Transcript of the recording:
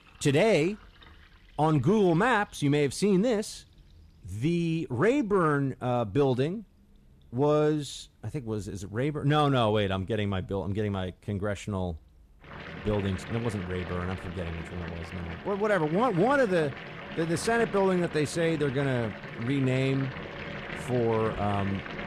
today on google maps you may have seen this the rayburn uh, building was i think it was is it rayburn no no wait i'm getting my bill i'm getting my congressional buildings no, it wasn't rayburn i'm forgetting which one it was now but whatever one, one of the, the the senate building that they say they're going to rename for um,